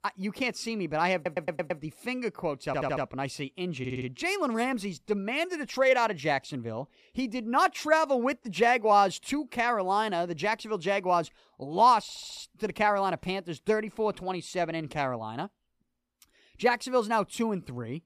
I, you can't see me, but I have the finger quotes up, and I say injured. Jalen Ramsey's demanded a trade out of Jacksonville. He did not travel with the Jaguars to Carolina. The Jacksonville Jaguars lost to the Carolina Panthers 34-27 in Carolina. Jacksonville's now two and three.